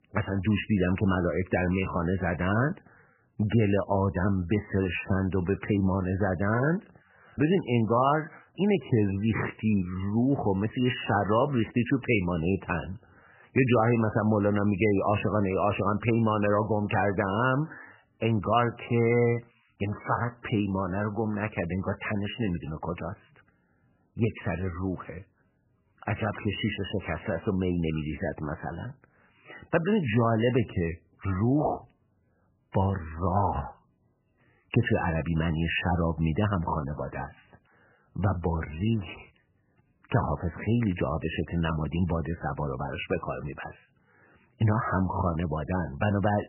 اصلا دوش دیدم که ملائک در میخانه زدند گل آدم بسرشتند و به پیمانه زدند ببین انگار اینه که ریختی روح و مثل یه شراب ریختی تو پیمانه تن یه جایی مثلا مولانا میگه ای عاشقان ای آشغان پیمانه را گم کردم انگار که یعنی فقط پیمانه را گم نکرده انگار تنش نمیدونه کجاست یک سر روحه عجب که شیش شکسته است و می نمیریزد مثلا و ببین جالبه که روح با راه که توی عربی معنی شراب میده هم خانواده است و با ریح که حافظ خیلی جاها به شکل نمادین باد سبا رو براش به کار میبره اینا هم خانوادن